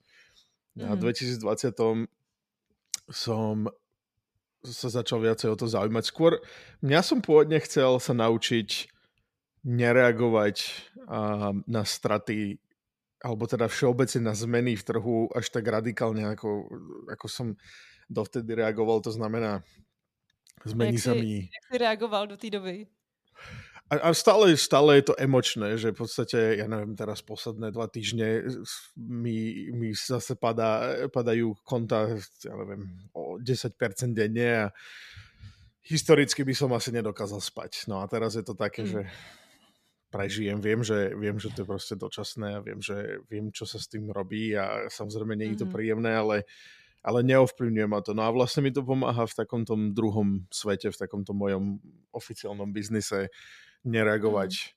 A v 2020. som sa začal viacej o to zaujímať skôr. Mňa som pôvodne chcel sa naučiť nereagovať a, na straty alebo teda všeobecne na zmeny v trhu až tak radikálne, ako, ako som dovtedy reagoval. To znamená... Zmení si, sa mi. reagoval do tej doby? A, a stále, stále, je to emočné, že v podstate, ja neviem, teraz posledné dva týždne mi, mi zase pada, padajú konta, ja neviem, o 10% denne a historicky by som asi nedokázal spať. No a teraz je to také, mm. že prežijem, viem že, viem, že to je proste dočasné a viem, že viem, čo sa s tým robí a samozrejme nie je to príjemné, ale ale neovplyvňuje ma to. No a vlastne mi to pomáha v takom tom druhom svete, v takomto mojom oficiálnom biznise nereagovať